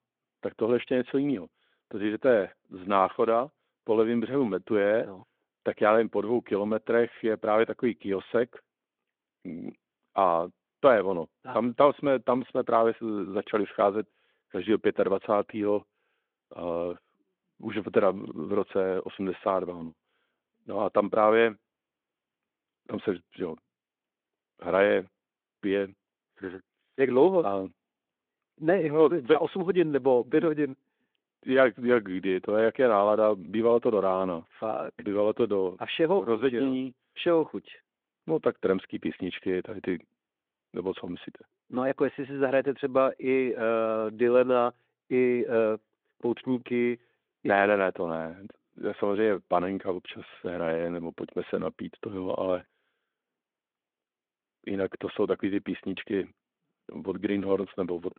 Tak tohle ještě je něco jiného. že to je z náchoda, po levém břehu metuje, no. tak já nevím, po dvou kilometrech je právě takový kiosek a to je ono. Tam, tam jsme, tam jsme právě začali scházet každého 25. A, uh, už v, teda v, v roce 82. No a tam právě, tam se jo, hraje, pije. Jak dlouho? A, ne, za osm b- hodin nebo 5 hodin? Jak, jak kdy, je to jak je jak nálada, bývalo to do rána. Fakt. Bývalo to do A všeho, do všeho chuť? No tak tremský písničky, tady ty, nebo co myslíte. No, jako jestli si zahráte třeba i uh, Dylena, i uh, Poučňůky. I... Ne, ne, ne, to ne. Samozřejmě panenka občas se hraje, nebo pojďme se napít, to, jo, ale jinak to jsou takové ty písničky od Greenhorns, nebo od